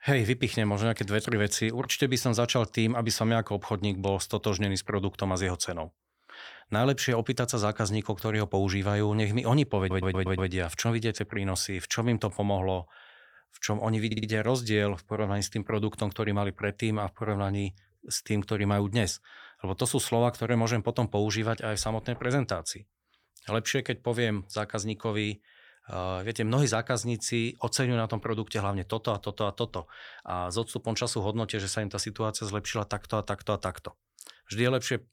Hej, vypichne možno nejaké dve, tri veci. Určite by som začal tým, aby som ja ako obchodník bol stotožnený s produktom a s jeho cenou. Najlepšie je opýtať sa zákazníkov, ktorí ho používajú, nech mi oni povedia, v čom vidíte prínosy, v čom im to pomohlo v čom oni vidia rozdiel v porovnaní s tým produktom, ktorý mali predtým a v porovnaní s tým, ktorý majú dnes. Lebo to sú slova, ktoré môžem potom používať aj v samotnej prezentácii. Lepšie, keď poviem zákazníkovi, uh, viete, mnohí zákazníci ocenia na tom produkte hlavne toto a toto a toto. A s odstupom času hodnotie, že sa im tá situácia zlepšila takto a takto a takto. Vždy je lepšie